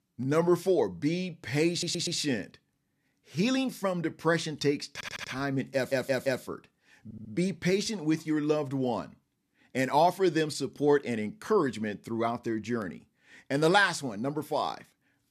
Number four, be patient. Healing from depression takes time and effort. Be patient with your loved one and offer them support and encouragement throughout their journey. And the last one, number five,